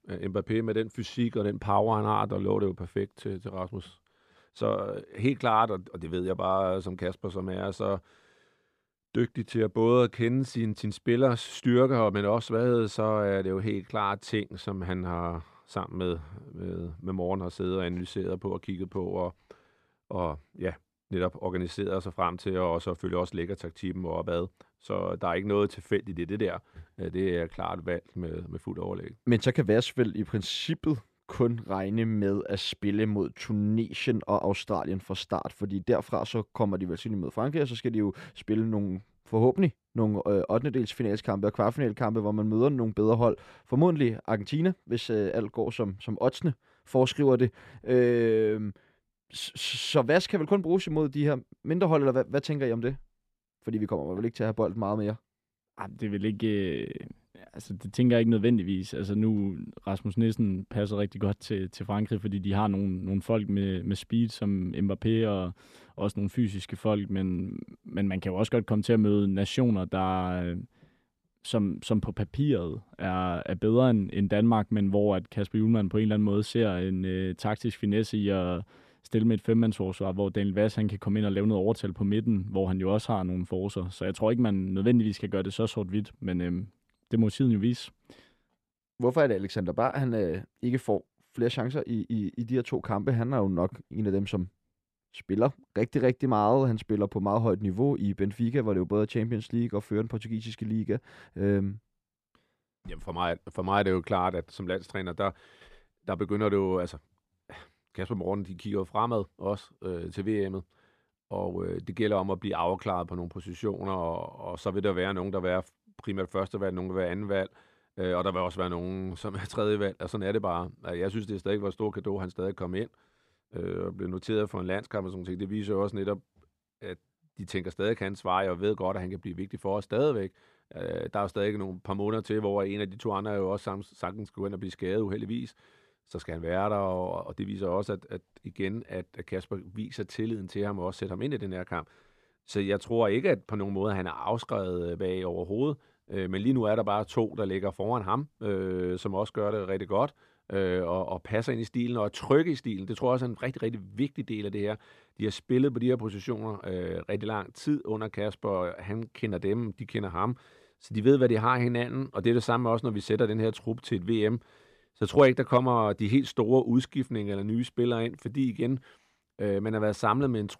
Mbappé med den fysik og den power, han har, der lå det jo perfekt til, til Rasmus. Så helt klart, og det ved jeg bare som Kasper, som er så dygtig til at både at kende sin, sin, spillers styrker, men også hvad, så er det jo helt klart ting, som han har sammen med, med, med Morgen har siddet og analyseret på og kigget på, og, og ja, netop organiseret sig frem til, og også, selvfølgelig også lægger taktikken og opad. Så der er ikke noget tilfældigt i det, det der. Ja, det er klart valgt med, med fuld overlæg. Men så kan Værsvæld i princippet kun regne med at spille mod Tunesien og Australien fra start, fordi derfra så kommer de vel sikkert imod Frankrig, og så skal de jo spille nogle, forhåbentlig, nogle øh, 8. Dels finalskampe og kvarfinalkampe, hvor man møder nogle bedre hold. Formodentlig Argentina, hvis øh, alt går som 8. Som foreskriver det. Så hvad kan vel kun bruges imod de her mindre hold, eller hvad tænker I om det? Fordi vi kommer vel ikke til at have bold meget mere. Jamen, det vil ikke... Altså det tænker jeg ikke nødvendigvis, altså nu Rasmus Nissen passer rigtig godt til, til Frankrig, fordi de har nogle, nogle folk med, med speed som Mbappé og også nogle fysiske folk, men, men man kan jo også godt komme til at møde nationer, der som, som på papiret er, er bedre end, end Danmark, men hvor at Kasper Hjulmann på en eller anden måde ser en øh, taktisk finesse i at stille med et femmandsforsvar, hvor Daniel Vass, han kan komme ind og lave noget overtal på midten, hvor han jo også har nogle forser. så jeg tror ikke man nødvendigvis kan gøre det så sort-hvidt, men... Øh, det må tiden jo vise. Hvorfor er det Alexander Bar? han øh, ikke får flere chancer i, i, i de her to kampe? Han er jo nok en af dem, som spiller rigtig, rigtig meget. Han spiller på meget højt niveau i Benfica, hvor det jo både er Champions League og fører den portugisiske liga. Øhm. Jamen for mig, for mig er det jo klart, at som landstræner, der, der begynder du jo, altså Kasper Morten, de kigger jo fremad også øh, til VM'et, og øh, det gælder om at blive afklaret på nogle positioner, og, og så vil der være nogen, der vil være, primært første valg, nogen vil være anden valg, og der vil også være nogen, som er tredje valg, og sådan er det bare. jeg synes, det er stadigvæk hvor stor kado, han stadig kom ind og blev noteret for en landskamp og sådan noget. Det viser jo også netop, at de tænker stadig, at han svarer og ved godt, at han kan blive vigtig for os stadigvæk. der er jo stadig nogle par måneder til, hvor en af de to andre jo også samme sagtens skulle gå ind og blive skadet uheldigvis. Så skal han være der, og, det viser også, at, at igen, at Kasper viser tilliden til ham og også sætter ham ind i den her kamp. Så jeg tror ikke, at på nogen måde han er afskrevet bag overhovedet. Men lige nu er der bare to, der ligger foran ham, som også gør det rigtig godt. Og passer ind i stilen, og er trykker i stilen. Det tror jeg også er en rigtig, rigtig vigtig del af det her. De har spillet på de her positioner rigtig lang tid under Kasper, og han kender dem, de kender ham. Så de ved, hvad de har i hinanden. Og det er det samme også, når vi sætter den her trup til et VM. Så jeg tror jeg ikke, der kommer de helt store udskiftninger eller nye spillere ind, fordi igen... Man har været samlet med en